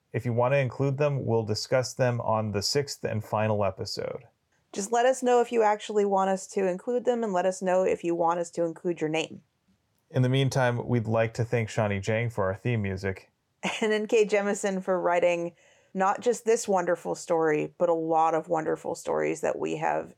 If you want to include them, we'll discuss them on the sixth and final episode. Just let us know if you actually want us to include them, and let us know if you want us to include your name. In the meantime, we'd like to thank Shawnee Jang for our theme music. And NK Jemison for writing not just this wonderful story, but a lot of wonderful stories that we have